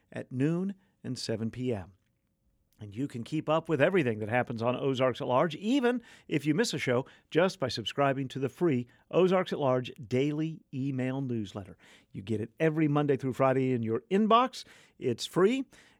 at noon and 7 p.m and you can keep up with everything that happens on ozarks at large, even if you miss a show, just by subscribing to the free ozarks at large daily email newsletter. you get it every monday through friday in your inbox. it's free,